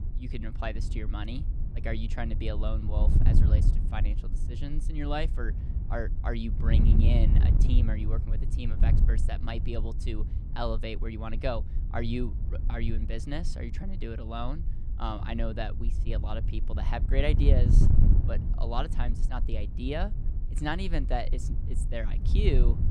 you can apply this to your money like are you trying to be a lone wolf as it relates to financial decisions in your life or are, are you bringing in a team are you working with a team of experts that might be able to elevate where you want to go are you are you in business are you trying to do it alone um, i know that we see a lot of people that have great ideas but a lot of times it's not the idea it's not even that it's it's their iq